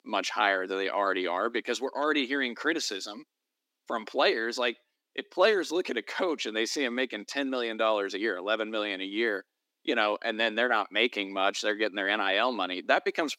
much higher than they already are because we're already hearing criticism from players, like. If players look at a coach and they see him making ten million dollars a year, eleven million a year, you know, and then they're not making much, they're getting their NIL money, that becomes